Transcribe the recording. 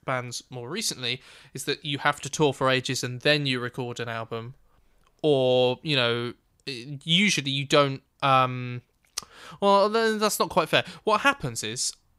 bands more recently. Is that you have to tour for ages and then you record an album, or you know, usually you don't. Um, well, that's not quite fair. What happens is